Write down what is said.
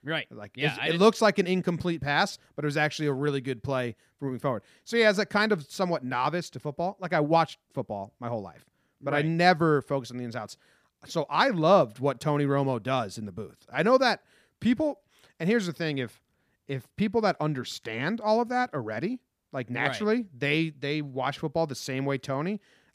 right like yeah it didn't... looks like an incomplete pass but it was actually a really good play for moving forward so yeah, has a kind of somewhat novice to football like I watched football my whole life but right. I never focused on the ins outs. So I loved what Tony Romo does in the booth I know that people and here's the thing if if people that understand all of that already like naturally right. they they watch football the same way Tony